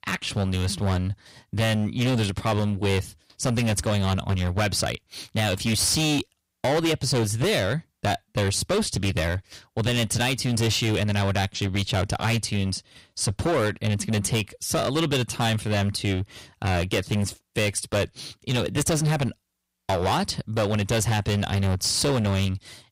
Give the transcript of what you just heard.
actual newest one then you know there's a problem with something that's going on on your website now if you see all the episodes there that they're supposed to be there. Well, then it's an iTunes issue, and then I would actually reach out to iTunes support, and it's going to take a little bit of time for them to uh, get things fixed. But you know, this doesn't happen a lot. But when it does happen, I know it's so annoying,